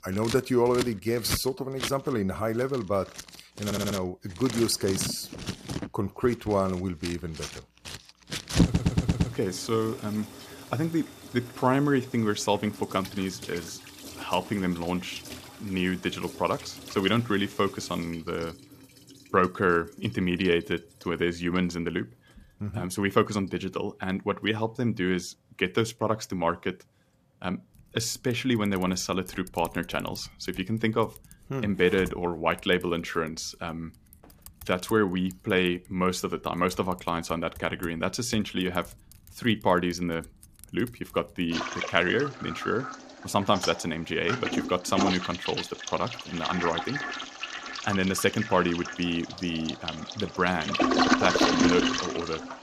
i know that you already gave sort of an example in high level but you know a good use case concrete one will be even better okay so um, i think the, the primary thing we're solving for companies is helping them launch New digital products. So, we don't really focus on the broker intermediated to where there's humans in the loop. Mm-hmm. Um, so, we focus on digital. And what we help them do is get those products to market, um, especially when they want to sell it through partner channels. So, if you can think of hmm. embedded or white label insurance, um, that's where we play most of the time. Most of our clients are in that category. And that's essentially you have three parties in the loop you've got the, the carrier, the insurer. Well, sometimes that's an MGA but you've got someone who controls the product and the underwriting and then the second party would be the um, the brand the platform and the or the